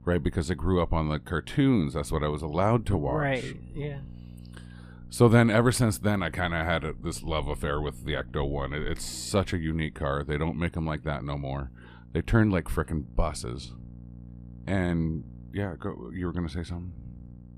Right? Because I grew up on the cartoons. That's what I was allowed to watch. Right. Yeah. So then, ever since then, I kind of had a, this love affair with the Ecto 1. It, it's such a unique car. They don't make them like that no more. They turned like freaking buses. And yeah, go, you were going to say